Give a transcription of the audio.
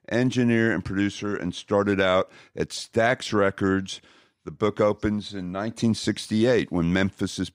engineer and producer, and started out at Stax Records. The book opens in 1968 when Memphis is